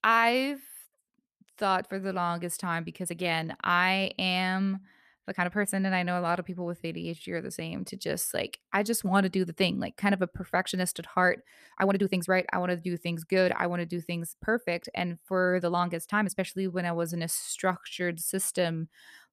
I've thought for the longest time, because again, I am the kind of person and i know a lot of people with adhd are the same to just like i just want to do the thing like kind of a perfectionist at heart i want to do things right i want to do things good i want to do things perfect and for the longest time especially when i was in a structured system